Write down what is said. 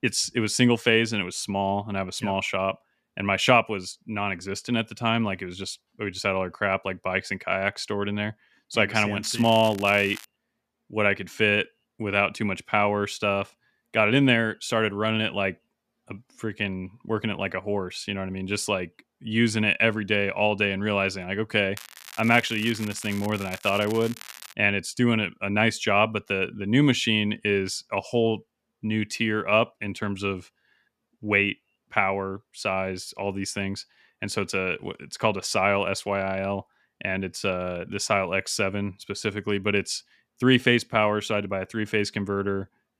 it's it was single phase and it was small and i have a small yeah. shop and my shop was non-existent at the time like it was just we just had all our crap like bikes and kayaks stored in there so i kind of went small light what i could fit without too much power stuff got it in there started running it like a freaking working it like a horse you know what i mean just like using it every day all day and realizing like okay i'm actually using this thing more than i thought i would and it's doing a, a nice job, but the, the new machine is a whole new tier up in terms of weight, power, size, all these things. And so it's a it's called a Sile S Y I L, and it's a uh, the Sile X7 specifically. But it's three phase power, so I had to buy a three phase converter.